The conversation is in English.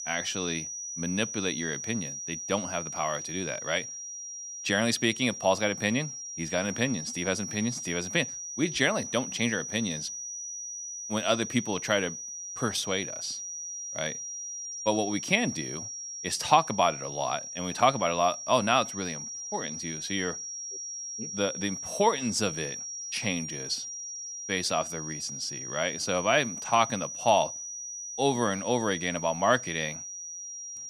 actually manipulate your opinion they don't have the power to do that right generally speaking if paul's got an opinion he's got an opinion steve has an opinion steve has an opinion we generally don't change our opinions when other people try to persuade us right but what we can do is talk about it a lot and we talk about it a lot oh now it's really important to you so you're the, the importance of it changes based off the recency right so if i'm talking to paul over and over again about marketing